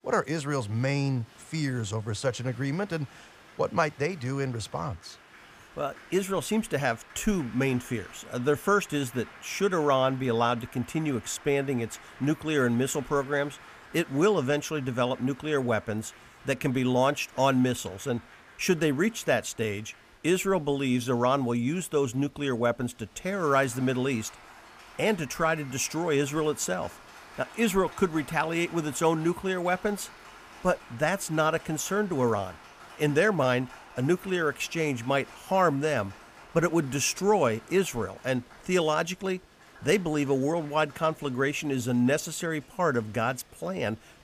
What are Israel's main fears over such an agreement, and what might they do in response? Well, Israel seems to have two main fears. The first is that should Iran be allowed to continue expanding its nuclear and missile programs, it will eventually develop nuclear weapons that can be launched on missiles. And should they reach that stage, Israel believes Iran will use those nuclear weapons to terrorize the Middle East and to try to destroy Israel itself. Now, Israel could retaliate with its own nuclear weapons, but that's not a concern to Iran. In their mind, a nuclear exchange might harm them, but it would destroy Israel. And theologically, they believe a worldwide conflagration is a necessary part of God's plan